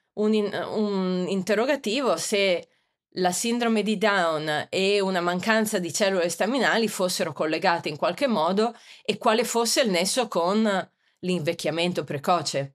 un, in, un interrogativo se la sindrome di down e una mancanza di cellule staminali fossero collegate in qualche modo e quale fosse il nesso con l'invecchiamento precoce